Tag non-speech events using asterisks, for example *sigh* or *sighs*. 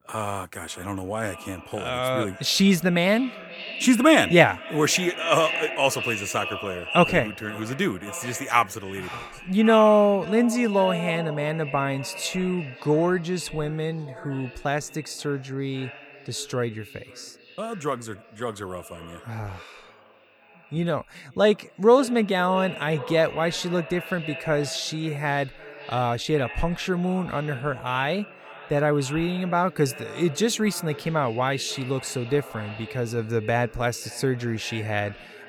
oh uh, gosh i don't know why i can't pull it's really- uh, she's the man she's the man yeah where she uh, also plays a soccer player okay who, who's a dude it's just the opposite of ladybugs *sighs* you know lindsay lohan amanda bynes two gorgeous women who plastic surgery destroyed your face Well, drugs are drugs are rough on you *sighs* you know like rose mcgowan i get why she looked different because she had uh, she had a puncture wound under her eye that I was reading about, cause it just recently came out. Why she looks so different because of the bad plastic surgery she had,